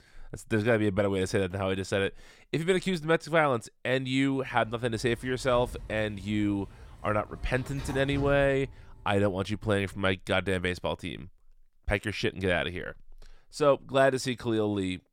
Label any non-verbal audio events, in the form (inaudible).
uh (laughs) there's got to be a better way to say that than how I just said it if you've been accused of domestic violence and you have nothing to say for yourself and you are not repentant in any way i don't want you playing for my goddamn baseball team pack your shit and get out of here so glad to see Khalil Lee